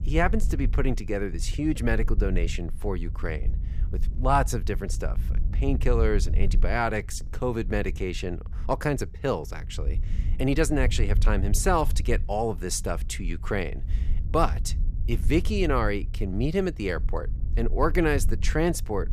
he happens to be putting together this huge medical donation for Ukraine with lots of different stuff like painkillers and antibiotics and covid medication all kinds of pills actually and he doesn't actually have time himself to get all of this stuff to Ukraine but if Vicky and Ari can meet him at the airport and organize the transport